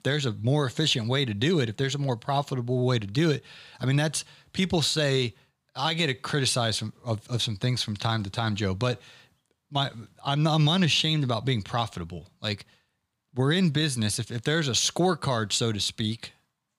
there's a more efficient way to do it, if there's a more profitable way to do it. I mean, that's people say I get criticized from of, of some things from time to time, Joe. But my I'm, I'm unashamed about being profitable. Like we're in business. If if there's a scorecard, so to speak.